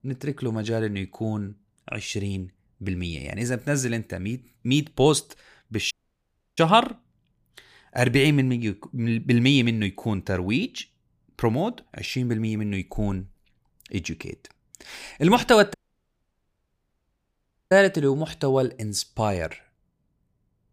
نترك له مجال انه يكون عشرين بالمية. يعني اذا بتنزل انت 100 بوست بالشهر 40% من بالمية منه يكون ترويج بروموت 20% منه يكون ادوكيت المحتوى الثالث اللي هو محتوى الانسباير